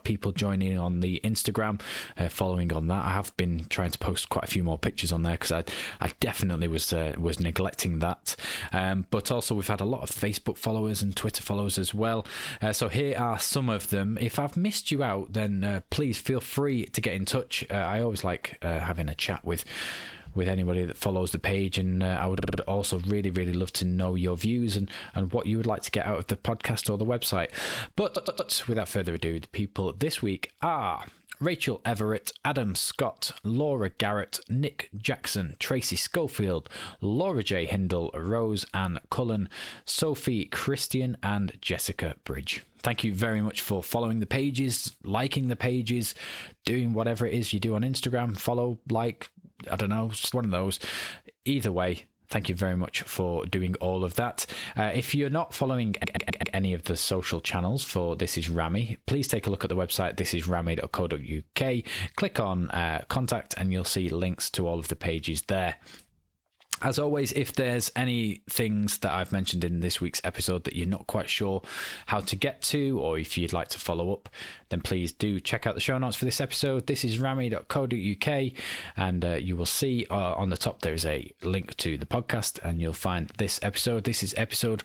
people joining on the Instagram. Uh, following on that, I have been trying to post quite a few more pictures on there because I I definitely was uh, was neglecting that. Um, but also we've had a lot of Facebook followers and Twitter followers as well. Uh, so here are some of them. If I've missed you out then uh, please feel free to get in touch. Uh, I always like uh, having a chat with with anybody that follows the page. And uh, I would also really, really love to know your views and, and what you would like to get out of the podcast or the website. But without further ado, the people this week are Rachel Everett, Adam Scott, Laura Garrett, Nick Jackson, Tracy Schofield, Laura J. Hindle, Rose Ann Cullen, Sophie Christian, and Jessica Bridge. Thank you very much for following the pages, liking the pages, doing whatever it is you do on Instagram. Follow, like, I don't know, just one of those. Either way, thank you very much for doing all of that. Uh, if you're not following any of the social channels for this is Rami, please take a look at the website. This is Click on uh, contact, and you'll see links to all of the pages there. As always, if there's any things that I've mentioned in this week's episode that you're not quite sure how to get to, or if you'd like to follow up, then please do check out the show notes for this episode. This is rami.co.uk, and uh, you will see uh, on the top there is a link to the podcast, and you'll find this episode. This is episode